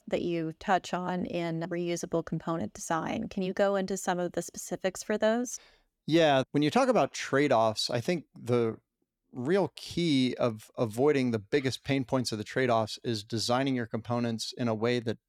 that you touch on in reusable component design. Can you go into some of the specifics for those? Yeah. When you talk about trade offs, I think the real key of avoiding the biggest pain points of the trade offs is designing your components in a way that